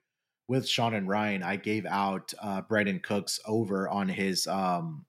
with Sean and Ryan i gave out uh Brandon Cooks over on his um